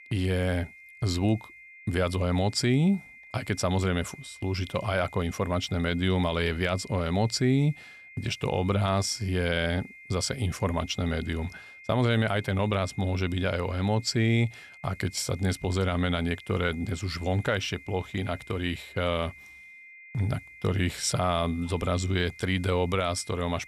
je zvuk viac o emocií, aj keď samozrejme slúži to aj ako informačné médium, ale je viac o emócii kdežto obraz je zase informačné médium. Samozrejme aj ten obraz môže byť aj o emócii a keď sa dnes pozeráme na niektoré dnes už vonkajšie plochy, na ktorých, na ktorých sa zobrazuje 3D obraz, ktorého máš